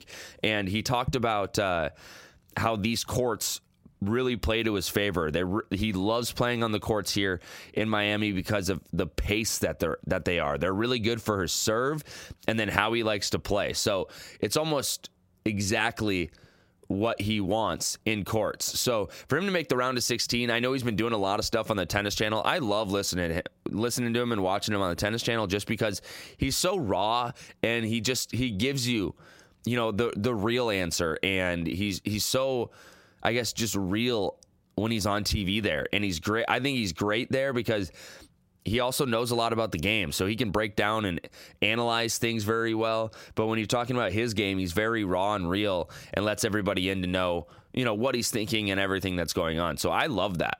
and he talked about, uh, how these courts really play to his favor they re- he loves playing on the courts here in Miami because of the pace that they're that they are they're really good for his serve and then how he likes to play so it's almost exactly what he wants in courts, so for him to make the round of sixteen, I know he's been doing a lot of stuff on the tennis channel. I love listening to him, listening to him and watching him on the tennis channel just because he's so raw and he just he gives you you know the the real answer and he's he's so i guess just real when he's on tv there and he's great i think he's great there because he also knows a lot about the game so he can break down and analyze things very well but when you're talking about his game he's very raw and real and lets everybody in to know you know what he's thinking and everything that's going on so i love that